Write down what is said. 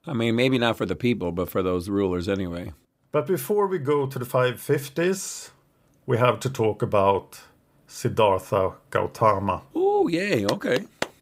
I mean, maybe not for the people, but for those rulers, anyway. But before we go to the five fifties, we have to talk about Siddhartha Gautama. Oh, yay! Okay.